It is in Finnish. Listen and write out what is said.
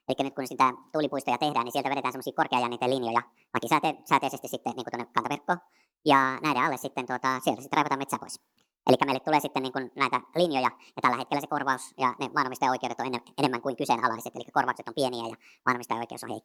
nyt kun tää tuulipuistoja tehdään, niin sieltä vedetään semmoisia korkeajänniteen linjoja lakisääteisesti lakisääte- sitten niin kantaverkko Ja näiden alle sitten tuota, sieltä sitten raivataan metsä pois. Eli meille tulee sitten niin kun näitä linjoja, ja tällä hetkellä se korvaus ja ne maanomistajan oikeudet on enemmän kuin kyseenalaiset, eli korvaukset on pieniä ja maanomistajan oikeus on